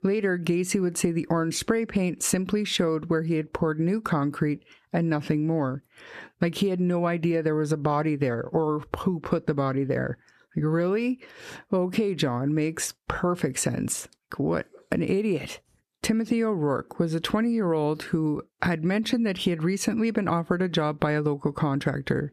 later gacy would say the orange spray paint simply showed where he had poured new concrete and nothing more like he had no idea there was a body there or who put the body there. Like, really okay john makes perfect sense what an idiot timothy o'rourke was a twenty year old who had mentioned that he had recently been offered a job by a local contractor